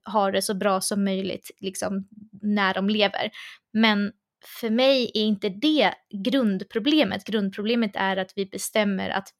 har det så bra som möjligt liksom när de lever. Men för mig är inte det grundproblemet. Grundproblemet är att vi bestämmer att